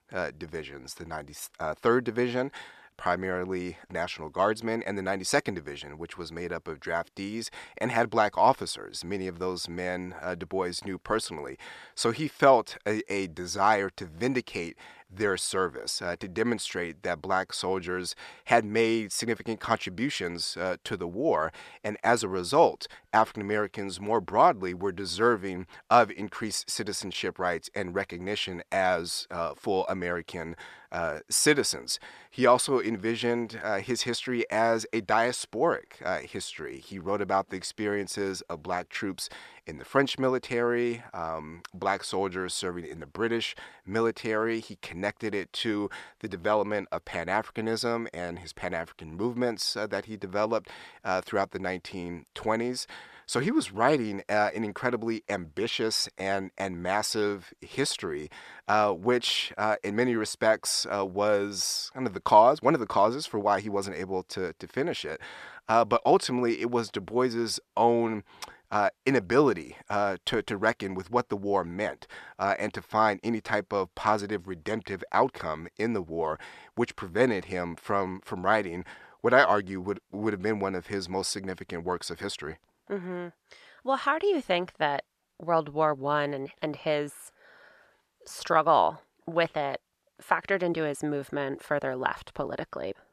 divisions the 93rd Division. Primarily National Guardsmen and the 92nd Division, which was made up of draftees and had black officers. Many of those men uh, Du Bois knew personally. So he felt a, a desire to vindicate. Their service uh, to demonstrate that black soldiers had made significant contributions uh, to the war. And as a result, African Americans more broadly were deserving of increased citizenship rights and recognition as uh, full American uh, citizens. He also envisioned uh, his history as a diasporic uh, history. He wrote about the experiences of black troops in the French military, um, black soldiers serving in the British military. He Connected it to the development of Pan Africanism and his Pan African movements uh, that he developed uh, throughout the 1920s. So he was writing uh, an incredibly ambitious and, and massive history, uh, which uh, in many respects uh, was kind of the cause, one of the causes for why he wasn't able to, to finish it. Uh, but ultimately, it was Du Bois' own. Uh, inability uh, to, to reckon with what the war meant uh, and to find any type of positive, redemptive outcome in the war, which prevented him from from writing what I argue would, would have been one of his most significant works of history. Mm-hmm. Well, how do you think that World War I and, and his struggle with it factored into his movement further left politically?